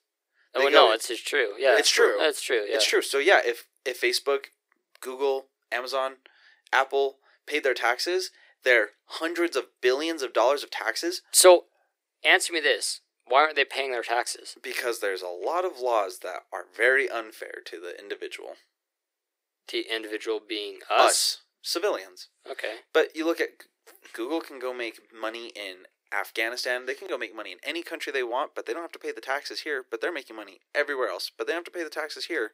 Oh, well, no, it's, it's true. Yeah. It's true. It's true. Yeah. It's true. So, yeah, if if Facebook, Google, Amazon, Apple paid their taxes, their hundreds of billions of dollars of taxes. So, answer me this why aren't they paying their taxes? Because there's a lot of laws that are very unfair to the individual. The individual being Us, us. civilians. Okay. But you look at Google can go make money in. Afghanistan, they can go make money in any country they want, but they don't have to pay the taxes here. But they're making money everywhere else, but they don't have to pay the taxes here.